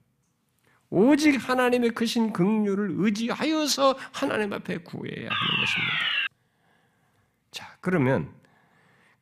오직 하나님의 크신 긍휼을 의지하여서 하나님 앞에 구해야 하는 것입니다. 자, 그러면